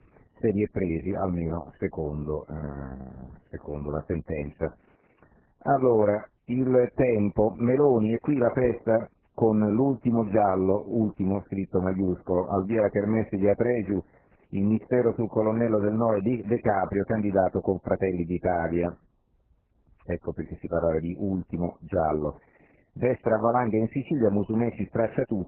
se li è presi, almeno secondo, eh, secondo la sentenza. Allora, il tempo Meloni e qui la festa? con l'ultimo giallo, ultimo scritto maiuscolo. Al via la Kermesse di Atregiu, il mistero sul colonnello del Noe di De Caprio, candidato con Fratelli d'Italia. Ecco perché si parlava di ultimo giallo. Destra Valanga in Sicilia, Musumeci straccia